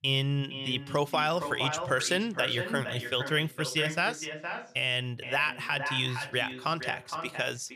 in the profile for each person that you're currently filtering for CSS. And that had to use react context because